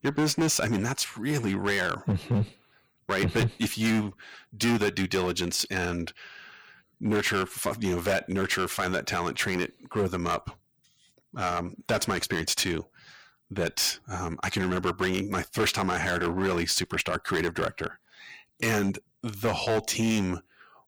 your business. I mean, that's really rare, Mm -hmm. right? Mm -hmm. But if you do the due diligence and nurture, you know, vet, nurture, find that talent, train it, grow them up. um, That's my experience too. That um, I can remember bringing my first time I hired a really superstar creative director, and the whole team